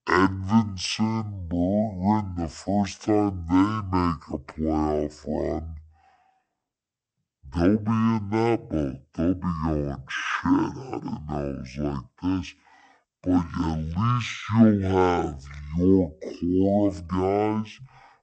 Edvinson, Berggren, the first time they make a playoff run, they'll be in that boat. They'll be going, shit, I didn't know it was like this. But at least you'll have your core of guys,